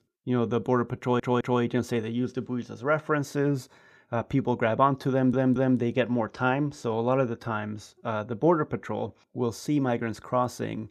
know, the Border Patrol agents say they use the buoys as references. Uh, people grab onto them. They get more time. So a lot of the times uh, the Border Patrol will see migrants crossing